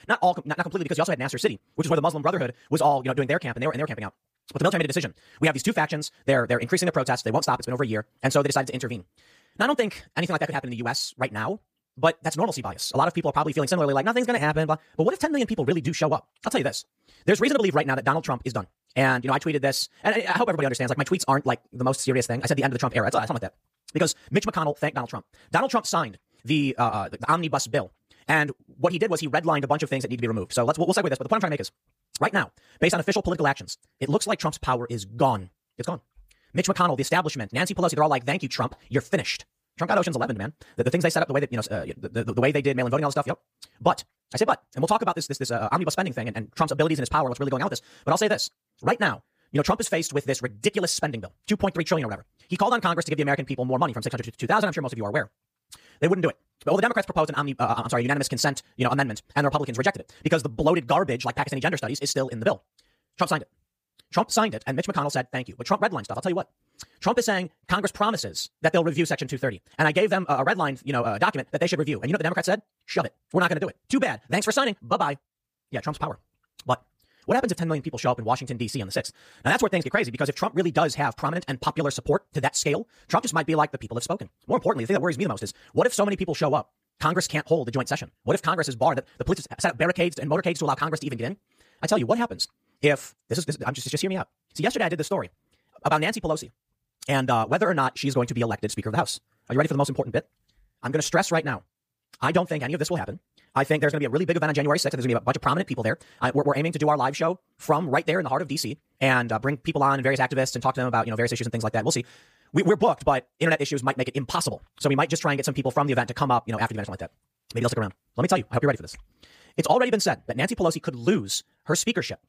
not all, not completely, because you also had Nasser City, which is where the Muslim Brotherhood was all, you know, doing their camp and they were and they were camping out. But the military made a decision. We have these two factions they're They're increasing their protests. They won't stop. It's been over a year. And so they decided to intervene. Now, I don't think anything like that could happen in the U.S. right now. But that's normalcy bias. A lot of people are probably feeling similarly, like nothing's going to happen, blah. But what if ten million people really do show up? I'll tell you this: there's reason to believe right now that Donald Trump is done. And you know, I tweeted this, and I hope everybody understands. Like my tweets aren't like the most serious thing. I said the end of the Trump era. It's uh, something like that, because Mitch McConnell thanked Donald Trump. Donald Trump signed the uh the, the omnibus bill, and. What he did was he redlined a bunch of things that need to be removed. So let's we'll, we'll segue this. But the point I'm trying to make is, right now, based on official political actions, it looks like Trump's power is gone. It's gone. Mitch McConnell, the establishment, Nancy Pelosi—they're all like, "Thank you, Trump. You're finished." Trump got oceans 11 man. The, the things they set up, the way that you know, uh, the, the the the way they did mail-in voting and all this stuff. Yep. But I say, but. And we'll talk about this, this, this uh, omnibus spending thing, and, and Trump's abilities and his power, and what's really going on with this. But I'll say this: right now, you know, Trump is faced with this ridiculous spending bill—two point three trillion or whatever. He called on Congress to give the American people more money from six hundred to two thousand. I'm sure most of you are aware. They wouldn't do it, but well, the Democrats proposed an i am uh, uh, sorry, a unanimous consent—you know—amendment and the Republicans rejected it because the bloated garbage like Pakistani gender studies is still in the bill. Trump signed it. Trump signed it. And Mitch McConnell said, thank you. But Trump redlined stuff. I'll tell you what. Trump is saying Congress promises that they'll review Section 230. And I gave them a redlined, you know, a document that they should review. And you know what the Democrats said? Shove it. We're not going to do it. Too bad. Thanks for signing. Bye bye. Yeah, Trump's power. But what happens if 10 million people show up in Washington, D.C. on the 6th? Now, that's where things get crazy because if Trump really does have prominent and popular support to that scale, Trump just might be like the people have spoken. More importantly, the thing that worries me the most is what if so many people show up, Congress can't hold the joint session? What if Congress is barred, that the police have set up barricades and motorcades to allow Congress to even get in? I tell you, what happens if this is, this, I'm just, just, just hear me out. See, yesterday I did this story about Nancy Pelosi and uh, whether or not she's going to be elected Speaker of the House. Are you ready for the most important bit? I'm going to stress right now I don't think any of this will happen. I think there's going to be a really big event on January 6th, and there's going to be a bunch of prominent people there. I, we're, we're aiming to do our live show from right there in the heart of DC and uh, bring people on and various activists and talk to them about you know various issues and things like that we'll see we, we're booked but internet issues might make it impossible so we might just try and get some people from the event to come up you know after the event or something like that maybe they'll stick around let me tell you i hope you're ready for this it's already been said that nancy pelosi could lose her speakership